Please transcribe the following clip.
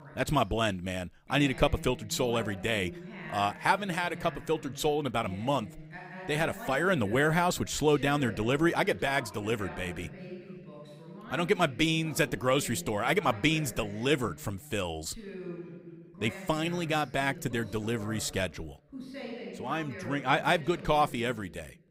That's my blend, man. I need a cup of filtered soul every day. Uh, haven't had a cup of filtered soul in about a month. They had a fire in the warehouse, which slowed down their delivery. I get bags delivered, baby. I don't get my beans at the grocery store. I get my beans delivered from Phil's. They finally got back to their delivery schedule. So I'm drink. I, I have good coffee every day.